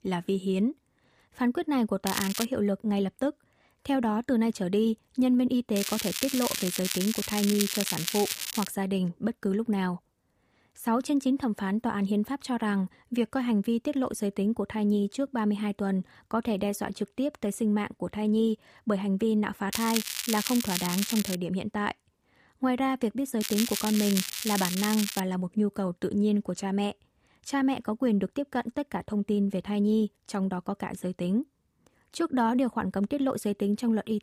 là vi hiến. Phán quyết này của tòa án có hiệu lực ngay lập tức. Theo đó từ nay trở đi, nhân viên y tế có thể tiết lộ về giới tính của thai nhi cho sản phụ hoặc gia đình bất cứ lúc nào. 6 trên 9 thẩm phán tòa án hiến pháp cho rằng việc coi hành vi tiết lộ giới tính của thai nhi trước 32 tuần có thể đe dọa trực tiếp tới sinh mạng của thai nhi bởi hành vi nạo phá thai là không thỏa đáng trong thời điểm hiện tại. Ngoài ra, việc biết giới tính của con mình là bản năng và là một nhu cầu tự nhiên của cha mẹ. Cha mẹ có quyền được tiếp cận tất cả thông tin về thai nhi, trong đó có cả giới tính. Trước đó, điều khoản cấm tiết lộ giới tính trong luật y